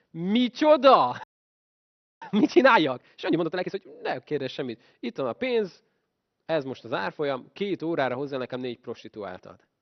mi csoda, mi csináljak? És annyi mondott a lelkész, hogy ne kérdez semmit. Itt van a pénz, ez most az árfolyam, két órára hozzá nekem négy prostituáltat.